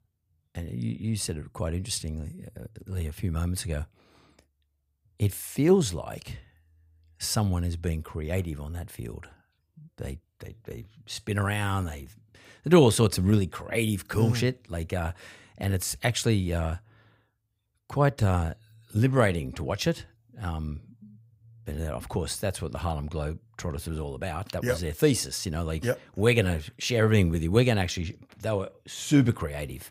and you, you said it quite interestingly uh, Lee, a few moments ago, it feels like someone has been creative on that field. They they they spin around they. They do all sorts of really creative, cool mm-hmm. shit. Like, uh, And it's actually uh, quite uh, liberating to watch it. Um, but uh, of course, that's what the Harlem Globetrotters was all about. That yep. was their thesis, you know, like, yep. we're going to share everything with you. We're going to actually, sh-. they were super creative,